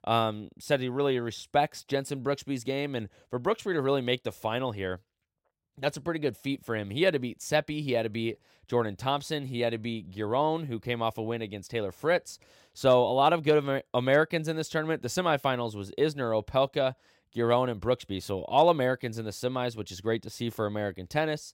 Um, said he really respects Jensen Brooksby's game, and for Brooksby to really make the final here, that's a pretty good feat for him. He had to beat Seppi, he had to beat Jordan Thompson, he had to beat Giron, who came off a win against Taylor Fritz. So a lot of good Americans in this tournament. The semifinals was Isner, Opelka, Giron, and Brooksby. So all Americans in the semis, which is great to see for American tennis.